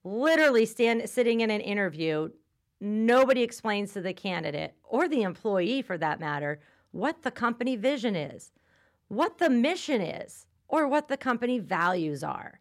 Literally, stand, sitting in an interview, nobody explains to the candidate or the employee for that matter what the company vision is, what the mission is, or what the company values are.